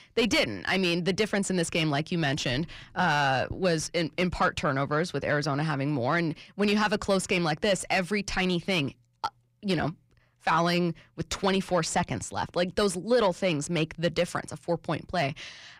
they didn't. I mean, the difference in this game, like you mentioned, uh, was in, in part turnovers, with Arizona having more, and when you have a close game like this, every tiny thing you know fouling with 24 seconds left like those little things make the difference a four point play